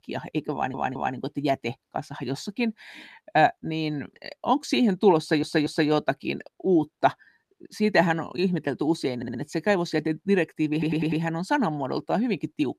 eikä vain niin jäte kanssa jossakin, niin onko siihen tulossa jotakin uutta, siitähän on ihmetelty usein, että se kaivosjätteen direktiivi on sananmuodoltaan hyvinkin